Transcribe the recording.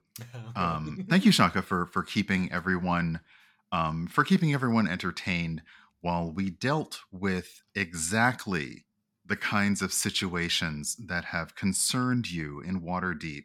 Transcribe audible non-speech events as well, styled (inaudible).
um, (laughs) thank you Shaka for, for keeping everyone um, for keeping everyone entertained while we dealt with exactly the kinds of situations that have concerned you in water